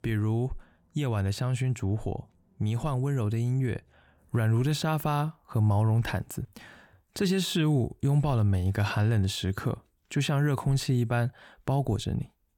比如夜晚的香薰烛火、迷幻温柔的音乐、软如的沙发和毛绒毯子，这些事物拥抱了每一个寒冷的时刻，就像热空气一般包裹着你